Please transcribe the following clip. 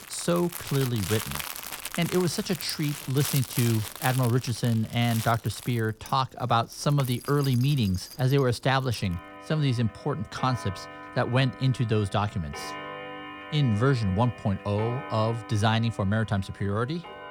so clearly written. And it was such a treat listening to Admiral Richardson and Dr. Speer talk about some of the early meetings as they were establishing some of these important concepts that went into those documents. In version 1.0 of Designing for Maritime Superiority,